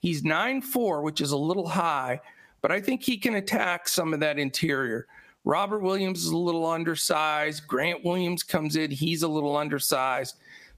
He's 9'4", which is a little high, but I think he can attack some of that interior. Robert Williams is a little undersized. Grant Williams comes in, he's a little undersized.